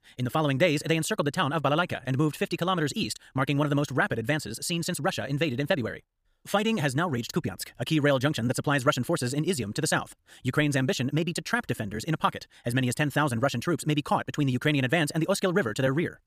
In the following days, they encircled the town of Balalaika and moved 50 kilometers east, marking one of the most rapid advances seen since Russia invaded in February. Fighting has now raged Kupiansk, a key rail junction that supplies Russian forces in Izium to the south. Ukraine's ambition may be to trap defenders in a pocket. As many as 10,000 Russian troops may be caught between the Ukrainian advance and the Oskil River to their rear.